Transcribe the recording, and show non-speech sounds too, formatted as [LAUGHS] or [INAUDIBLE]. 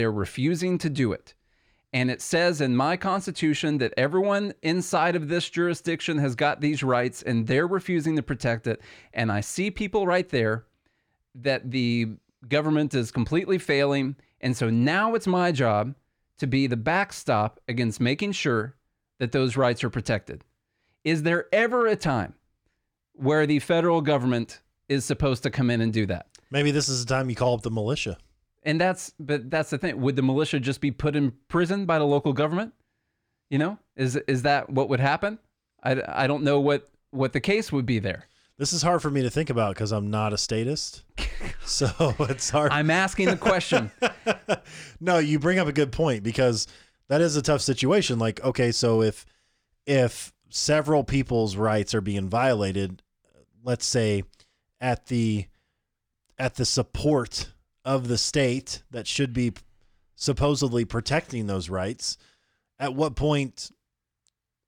are refusing to do it and it says in my constitution that everyone inside of this jurisdiction has got these rights and they're refusing to protect it and i see people right there that the government is completely failing and so now it's my job to be the backstop against making sure that those rights are protected, is there ever a time where the federal government is supposed to come in and do that? Maybe this is the time you call up the militia. And that's, but that's the thing: would the militia just be put in prison by the local government? You know, is is that what would happen? I I don't know what what the case would be there. This is hard for me to think about cuz I'm not a statist. [LAUGHS] so it's hard. I'm asking the question. [LAUGHS] no, you bring up a good point because that is a tough situation like okay, so if if several people's rights are being violated, let's say at the at the support of the state that should be supposedly protecting those rights, at what point